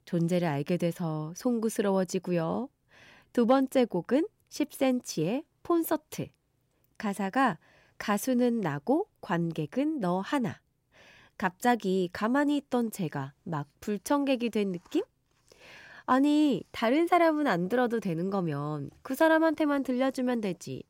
존재를 알게 돼서 송구스러워지고요. 두 번째 곡은 10cm의 콘서트. 가사가 가수는 나고 관객은 너 하나. 갑자기 가만히 있던 제가 막 불청객이 된 느낌. 아니, 다른 사람은 안 들어도 되는 거면 그 사람한테만 들려주면 되지.